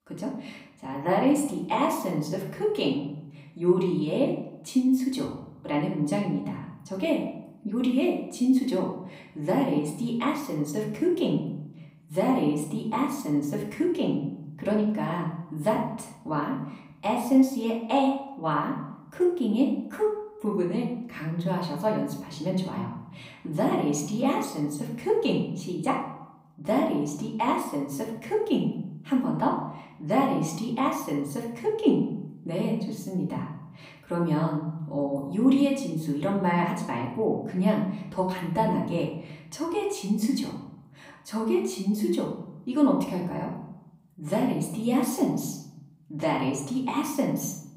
그죠? 자, that is the essence of cooking. 요리에 진수조라는 문장입니다. 저게 요리의 진수조. That is the essence of cooking. That is the essence of cooking. 그러니까 that와 essence의 에와 cooking의 쿠 cook 부분을 강조하셔서 연습하시면 좋아요. That is the essence of cooking. 시작. That is the essence of cooking. 한번 더. That is the essence of cooking. 네, 좋습니다. 그러면 어, 요리의 진수 이런 말 하지 말고 그냥 더 간단하게 저게 진수죠. 저게 진수죠. 이건 어떻게 할까요? That is the essence. That is the essence.